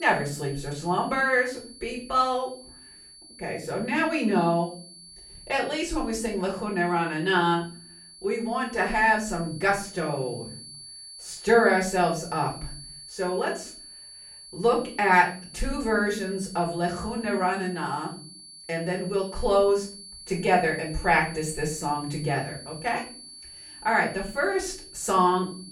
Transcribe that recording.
never sleeps or slumbers people okay so now we know at least when we sing laana we want to have some gusto stir ourselves up so let's Look at two versions of Lechu Neranana and then we'll close together and practice this song together. OK. All right. The first song